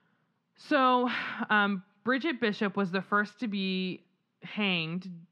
So um Bridget Bishop was the first to be hanged